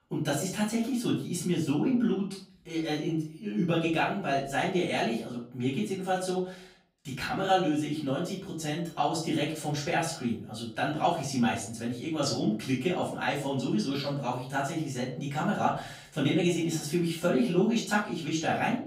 und das ist tatsächlich so. Die ist mir so in Blut übergegangen, weil seien wir ehrlich, also mir geht es jedenfalls so, die Kamera löse ich 90% aus direkt vom Sperrscreen. Also dann brauche ich sie meistens. Wenn ich irgendwas rumklicke auf dem iPhone sowieso schon, brauche ich tatsächlich selten die Kamera. Von dem her gesehen ist das für mich völlig logisch, zack, ich wische da rein